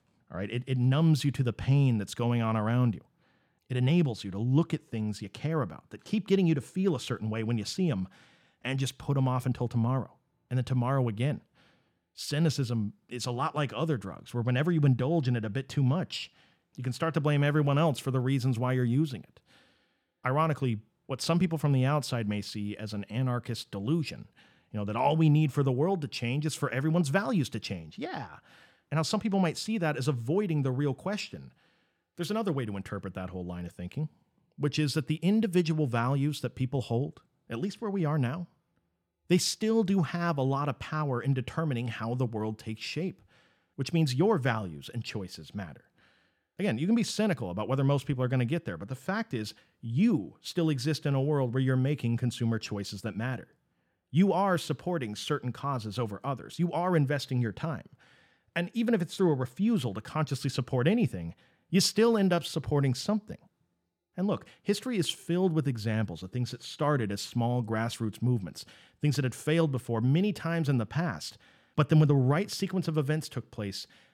all right? It, it numbs you to the pain that's going on around you. It enables you to look at things you care about that keep getting you to feel a certain way when you see them and just put them off until tomorrow and then tomorrow again. Cynicism is a lot like other drugs, where whenever you indulge in it a bit too much, you can start to blame everyone else for the reasons why you're using it. Ironically, what some people from the outside may see as an anarchist delusion, you know, that all we need for the world to change is for everyone's values to change. Yeah. And how some people might see that as avoiding the real question. There's another way to interpret that whole line of thinking, which is that the individual values that people hold, at least where we are now, they still do have a lot of power in determining how the world takes shape, which means your values and choices matter. Again, you can be cynical about whether most people are going to get there, but the fact is, you still exist in a world where you're making consumer choices that matter. You are supporting certain causes over others, you are investing your time. And even if it's through a refusal to consciously support anything, you still end up supporting something. And look, history is filled with examples of things that started as small grassroots movements, things that had failed before many times in the past. But then, when the right sequence of events took place,